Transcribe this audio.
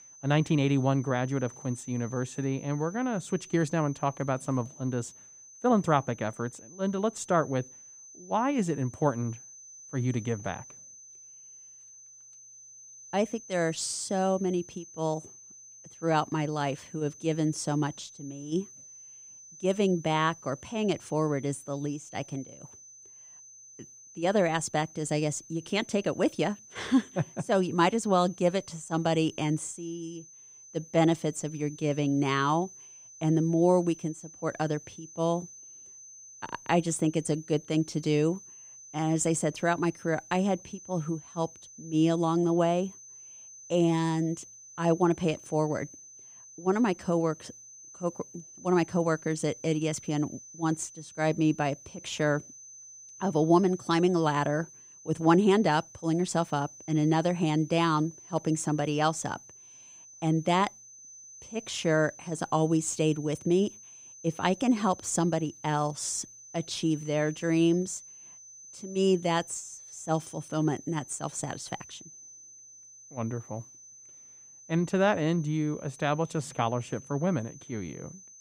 graduate of Quincy University, and we're going to switch gears now and talk about some of Linda's philanthropic efforts. And Linda, let's start with why is it important for you to give back? I think there are so many people throughout my life who have given so much to me. Giving back or paying it forward is the least I can do. The other aspect is, I guess, you can't take it with you. so you might as well give it to somebody and see the benefits of your giving now. And the more we can support other people, I just think it's a good thing to do. And as I said, throughout my career, I had people who helped me along the way and I want to pay it forward. One of, my coworkers, co- one of my co-workers at ESPN once described me by a picture of a woman climbing a ladder with one hand up, pulling herself up, and another hand down, helping somebody else up. And that picture has always stayed with me. If I can help somebody else achieve their dreams, to me that's self-fulfillment and that's self-satisfaction. Wonderful, and to that end, you established a scholarship for women at QU.